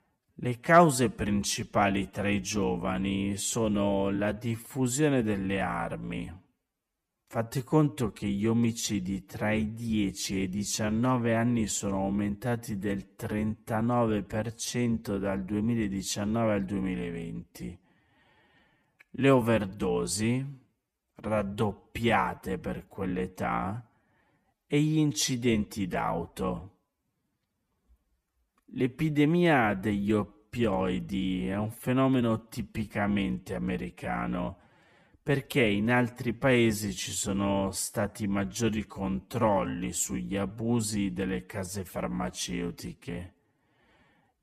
Le cause principali tra i giovani sono la diffusione delle armi. Fate conto che gli omicidi tra i 10 e i 19 anni sono aumentati del 39% dal 2019 al 2020, le overdose, raddoppiate per quell'età, e gli incidenti d'auto. L'epidemia degli oppioidi è un fenomeno tipicamente americano, perché in altri paesi ci sono stati maggiori controlli sugli abusi delle case farmaceutiche.